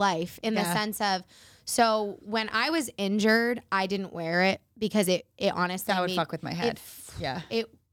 life in yeah. the sense of, so when I was injured, I didn't wear it because it it honestly that would made, fuck with my head. It, yeah. It